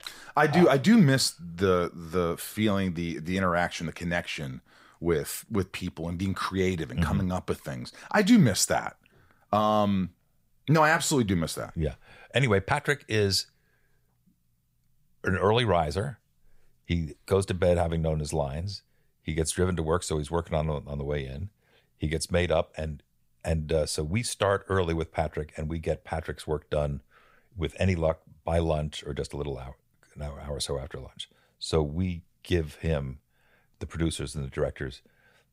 I uh, do. I do miss the the feeling, the the interaction, the connection with with people, and being creative and mm-hmm. coming up with things. I do miss that. Um No, I absolutely do miss that. Yeah. Anyway, Patrick is an early riser. He goes to bed having known his lines. He gets driven to work, so he's working on the, on the way in. He gets made up, and and uh, so we start early with Patrick, and we get Patrick's work done with any luck by lunch, or just a little hour an hour or so after lunch. So we give him the producers and the directors